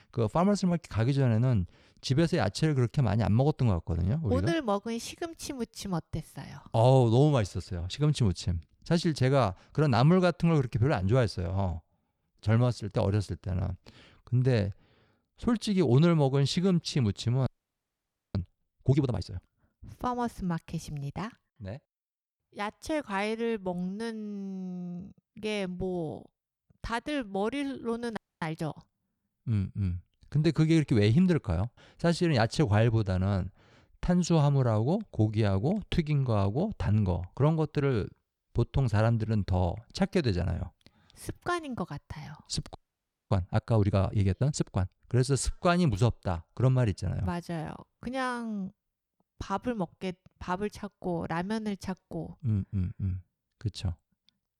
그 파머스 마켓 가기 전에는 집에서 야채를 그렇게 많이 안 먹었던 것 같거든요. 우리가? 오늘 먹은 시금치 무침 어땠어요? 어우, 너무 맛있었어요. 시금치 무침. 사실 제가 그런 나물 같은 걸 그렇게 별로 안 좋아했어요. 젊었을 때 어렸을 때는. 근데 솔직히 오늘 먹은 시금치 무침은 고기보다 맛있어요. 파머스 마켓입니다. 네. 야채 과일을 먹는 게뭐 다들 머리로는 알죠. 음, 음. 근데 그게 그렇게 왜 힘들까요? 사실은 야채 과일보다는 탄수화물하고 고기하고 튀긴 거하고 단 거. 그런 것들을 보통 사람들은 더 찾게 되잖아요. 습관인 것 같아요. 습관. 아까 우리가 얘기했던 습관. 그래서 습관이 무섭다. 그런 말 있잖아요. 맞아요. 그냥 밥을 먹게 밥을 찾고 라면을 찾고 음, 음, 음. 그렇죠.